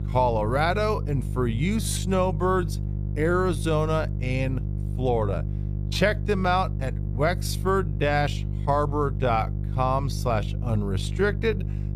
Colorado, and for you snowbirds, Arizona and Florida. Check them out at wexford-harbor.com/unrestricted.